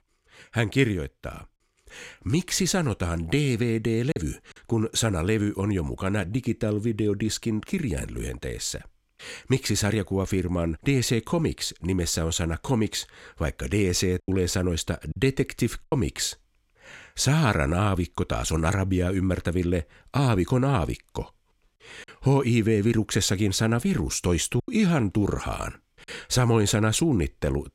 Hän kirjoittaa, miksi sanotaan DVD-levy, kun sana levy on jo mukana Digital Videodiskin kirjainlyhenteessä? Miksi sarjakuvafirman DC Comics nimessä on sana comics, vaikka DC tulee sanoista Detective Comics? Saaran aavikko taas on arabia ymmärtäville aavikon aavikko. HIV-viruksessakin sana virus toistuu ihan turhaan. Samoin sana suunnittelu